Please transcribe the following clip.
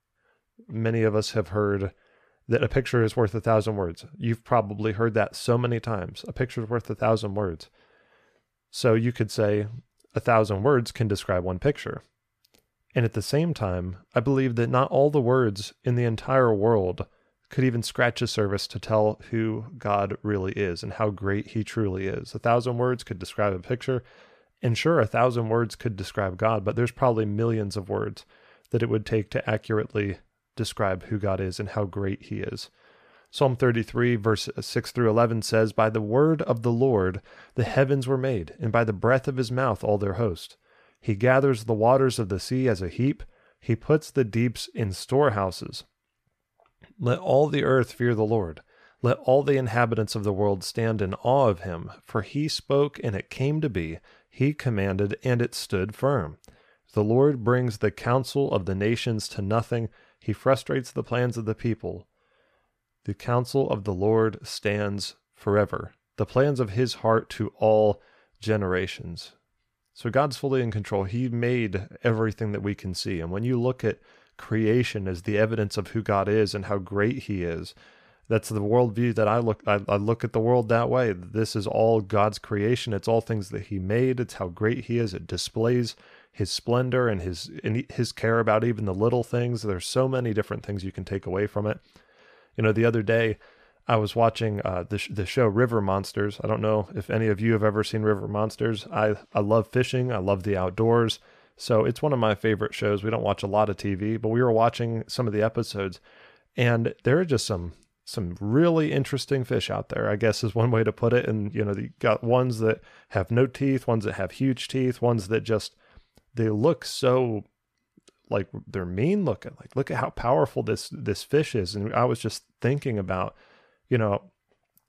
Many of us have heard that a picture is worth a thousand words. You've probably heard that so many times. A picture is worth a thousand words. So, you could say a thousand words can describe one picture. And at the same time, I believe that not all the words in the entire world could even scratch a surface to tell who God really is and how great He truly is. A thousand words could describe a picture. And sure, a thousand words could describe God, but there's probably millions of words that it would take to accurately describe who God is and how great He is. Psalm 33, verse 6 through 11 says, By the word of the Lord the heavens were made, and by the breath of his mouth all their host. He gathers the waters of the sea as a heap. He puts the deeps in storehouses. Let all the earth fear the Lord. Let all the inhabitants of the world stand in awe of him. For he spoke and it came to be. He commanded and it stood firm. The Lord brings the counsel of the nations to nothing. He frustrates the plans of the people. The counsel of the Lord stands forever. The plans of his heart to all generations. So, God's fully in control. He made everything that we can see. And when you look at creation as the evidence of who God is and how great he is, that's the worldview that I look I, I look at the world that way. This is all God's creation. It's all things that he made, it's how great he is. It displays his splendor and his, and his care about even the little things. There's so many different things you can take away from it. You know, the other day, I was watching uh, the, sh- the show River Monsters. I don't know if any of you have ever seen River Monsters. I I love fishing. I love the outdoors, so it's one of my favorite shows. We don't watch a lot of TV, but we were watching some of the episodes, and there are just some some really interesting fish out there. I guess is one way to put it. And you know, the got ones that have no teeth, ones that have huge teeth, ones that just they look so like they're mean looking like look at how powerful this this fish is and i was just thinking about you know